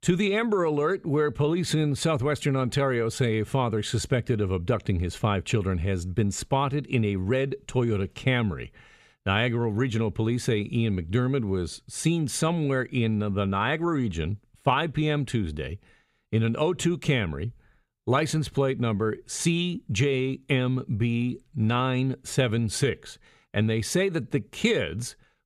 To the Amber Alert where police in southwestern Ontario say a father suspected of abducting his five children has been spotted in a red Toyota Camry. Niagara Regional Police say Ian McDermott was seen somewhere in the Niagara region 5 p.m. Tuesday in an O2 Camry, license plate number C J M B nine seven six, and they say that the kids